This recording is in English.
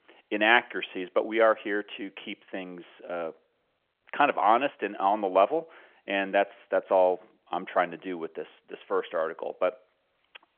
inaccuracies, but we are here to keep things uh, kind of honest and on the level and that's that's all I'm trying to do with this this first article. But